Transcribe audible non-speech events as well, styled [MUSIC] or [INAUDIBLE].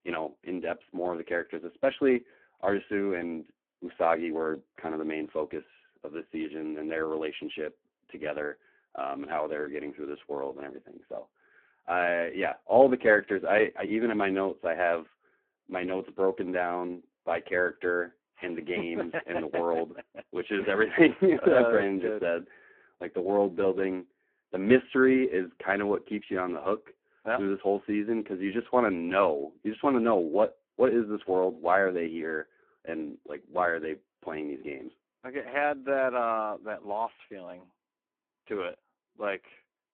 you know, in depth more of the characters, especially Arisu and Usagi were kind of the main focus of this season and their relationship together um, and how they were getting through this world and everything. So, uh yeah, all the characters, I I even in my notes I have my notes broken down by character and the games [LAUGHS] and the world, which is everything [LAUGHS] that Brandon uh, just said. Like the world building, the mystery is kind of what keeps you on the hook. Yep. through this whole season because you just want to know you just want to know what what is this world why are they here and like why are they playing these games like it had that uh that lost feeling to it like